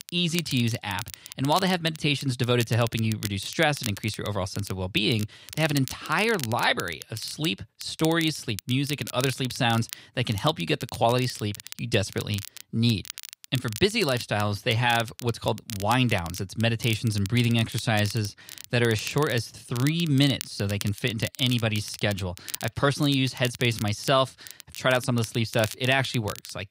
easy to use app. And while they have meditations devoted to helping you reduce stress and increase your overall sense of well being, they have an entire library of sleep stories, sleep music, and other sleep sounds that can help you get the quality sleep you desperately need. And for busy lifestyles, they have what's called wind downs. It's meditations and breathing exercises that are as short as three minutes so they can fit into anybody's schedule. I personally use Headspace myself. I've tried out some of the sleep stuff. It actually works.